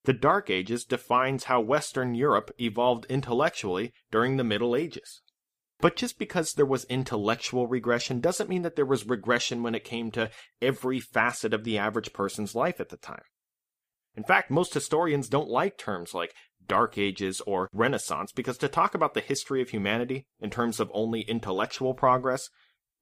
the Dark Ages defines how Western Europe evolved intellectually during the Middle Ages. But just because there was intellectual regression doesn't mean that there was regression when it came to every facet of the average person's life at the time. In fact, most historians don't like terms like Dark Ages or Renaissance because to talk about the history of humanity in terms of only intellectual progress